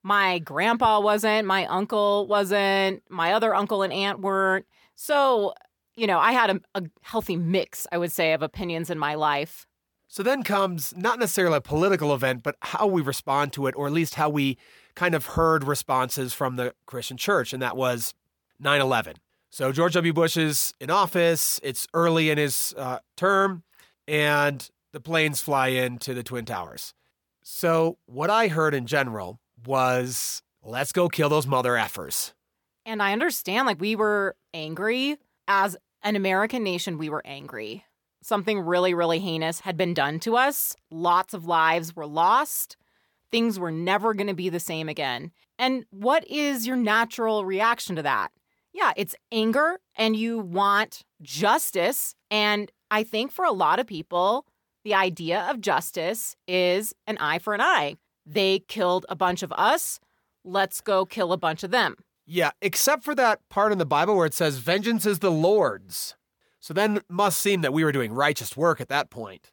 my grandpa wasn't, my uncle wasn't, my other uncle and aunt weren't. So, you know, I had a, a healthy mix, I would say, of opinions in my life. So then comes not necessarily a political event, but how we respond to it, or at least how we kind of heard responses from the Christian church. And that was 9 11. So, George W. Bush is in office. It's early in his uh, term, and the planes fly into the Twin Towers. So, what I heard in general was let's go kill those mother effers. And I understand, like, we were angry. As an American nation, we were angry. Something really, really heinous had been done to us. Lots of lives were lost. Things were never going to be the same again. And what is your natural reaction to that? Yeah, it's anger and you want justice. And I think for a lot of people, the idea of justice is an eye for an eye. They killed a bunch of us. Let's go kill a bunch of them. Yeah, except for that part in the Bible where it says, vengeance is the Lord's. So then must seem that we were doing righteous work at that point.